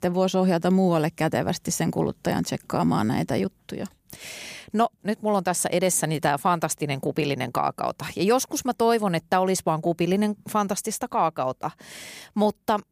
voisi ohjata muualle kätevästi sen kuluttajan tsekkaamaan näitä juttuja. No nyt mulla on tässä edessä niitä fantastinen kupillinen kaakauta. Ja joskus mä toivon, että olisi vaan kupillinen fantastista kaakauta. Mutta